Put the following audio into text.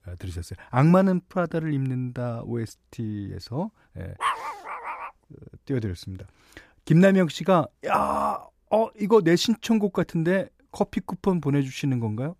들으셨어요. 악마는 프라다를 입는다. OST에서, 예, 띄워드렸습니다. 김남영 씨가, 야, 어, 이거 내 신청곡 같은데 커피 쿠폰 보내주시는 건가요?